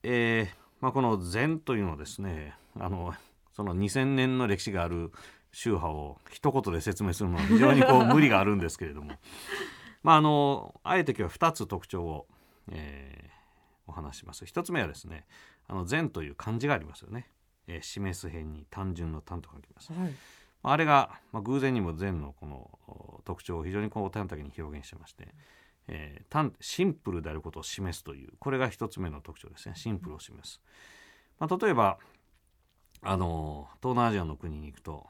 えー、まあこの禅というのはですねあのその2000年の歴史がある宗派を一言で説明するのは非常にこう無理があるんですけれども まああのー、あえて今日は2つ特徴を、えー、お話し,します。1つ目はですね禅という漢字がありますよね。えー、示す辺に単純の「単と書きます。はい、あれが、まあ、偶然にも禅のこの特徴を非常におたんたけに表現してまして、うんえー、単シンプルであることを示すというこれが1つ目の特徴ですね。シンプルを示す、うんまあ、例えば、あのー、東南アジアの国に行くと